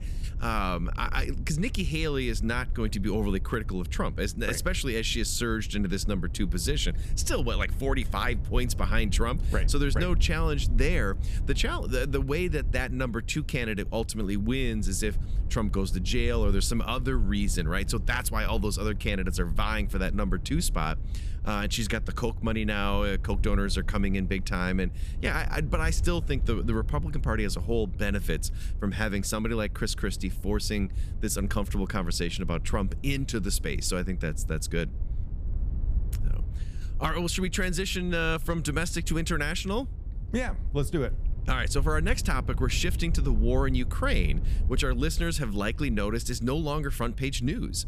Um, I because I, Nikki Haley is not going to be overly critical of Trump, as, right. especially as she has surged into this number two position. Still, what like forty five points behind Trump. Right. So there's right. no challenge there. The, chal- the the way that that number two candidate ultimately wins is if Trump goes to jail or there's some other reason, right? So that's why all those other candidates are vying for that number two spot. Uh, and she's got the Coke money now. Coke donors are coming in big time, and yeah. I, I, but I still think the the Republican Party as a whole benefits from having somebody like Chris Christie forcing this uncomfortable conversation about Trump into the space. So I think that's that's good. So. All right. Well, Should we transition uh, from domestic to international? Yeah, let's do it all right so for our next topic we're shifting to the war in ukraine which our listeners have likely noticed is no longer front page news